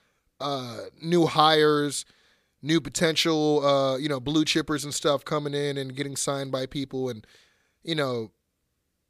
uh, new hires, new potential, uh, you know, blue chippers and stuff coming in and getting signed by people, and you know,